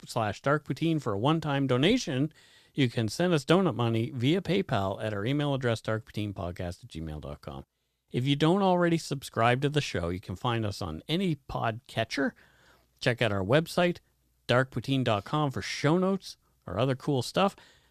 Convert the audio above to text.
Dark for a one-time donation. You can send us donut money via PayPal at our email address, darkpoutinepodcast at gmail.com. If you don't already subscribe to the show, you can find us on any podcatcher. Check out our website, darkpoutine.com, for show notes or other cool stuff.